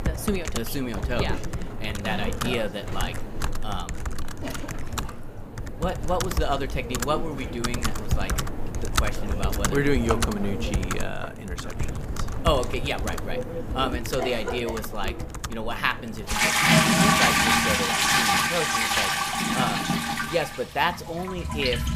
the uh the sumiotoshi the sumio tosh. Yeah. and that idea that like um, what what was the other technique what were we doing that was like the question about whether we're doing yokomenuchi uh interceptions oh okay yeah right right um, and so the idea was like you know what happens if you get caught on the inside just go to that sumiotoshi and it's like um yes but that's only if